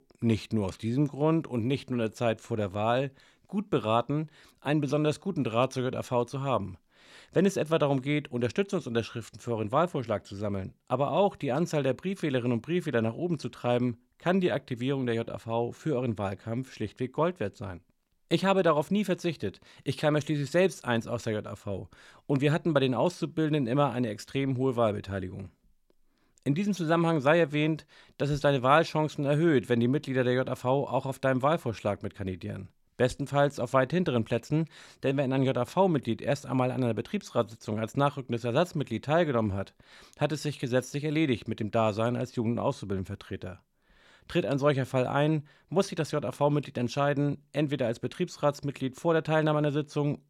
nicht nur aus diesem Grund und nicht nur in der Zeit vor der Wahl gut beraten, einen besonders guten Draht zur JAV zu haben. Wenn es etwa darum geht, Unterstützungsunterschriften für euren Wahlvorschlag zu sammeln, aber auch die Anzahl der Briefwählerinnen und Briefwähler nach oben zu treiben, kann die Aktivierung der JAV für euren Wahlkampf schlichtweg Gold wert sein. Ich habe darauf nie verzichtet. Ich kam ja schließlich selbst eins aus der JAV und wir hatten bei den Auszubildenden immer eine extrem hohe Wahlbeteiligung. In diesem Zusammenhang sei erwähnt, dass es deine Wahlchancen erhöht, wenn die Mitglieder der JAV auch auf deinem Wahlvorschlag mitkandidieren. Bestenfalls auf weit hinteren Plätzen, denn wenn ein JAV-Mitglied erst einmal an einer Betriebsratssitzung als nachrückendes Ersatzmitglied teilgenommen hat, hat es sich gesetzlich erledigt mit dem Dasein als Jugend- und Auszubildendenvertreter. Tritt ein solcher Fall ein, muss sich das JAV-Mitglied entscheiden, entweder als Betriebsratsmitglied vor der Teilnahme an der Sitzung